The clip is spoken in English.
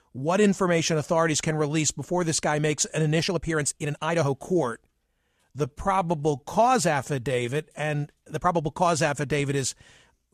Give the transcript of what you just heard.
What information authorities can release before this guy makes an initial appearance in an Idaho court? The probable cause affidavit, and the probable cause affidavit is